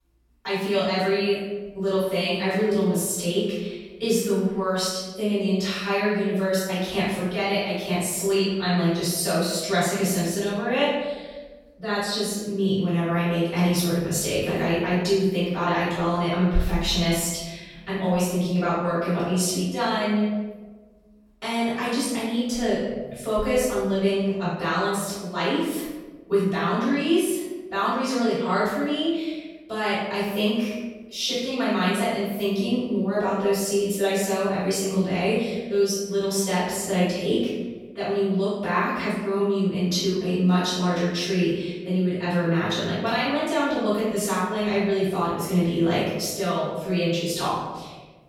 I feel every little thing, every little mistake is the worst thing in the entire universe. I can't forget it. I can't sleep. I'm like just so like a Simpson over it. That's just me whenever I make any sort of mistake like I, I do think about it. I dwell in it. I'm a perfectionist. I'm always thinking about work and what needs to be done and I just I need to. Focus on living a balanced life with boundaries. Boundaries are really hard for me. But I think shifting my mindset and thinking more about those seeds that I sow every single day, those little steps that I take, that when you look back have grown you into a much larger tree than you would ever imagine. Like when I went down to look at the sapling, I really thought it was going to be like still three inches tall,